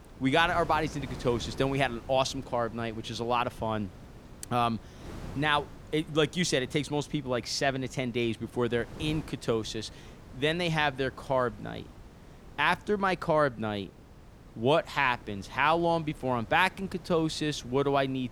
we got our bodies into ketosis. Then we had an awesome carb night, which is a lot of fun. Um, now, it, like you said, it takes most people like seven to 10 days before they're in ketosis. Then they have their carb night. After my carb night, what happens? How long before I'm back in ketosis? What do I need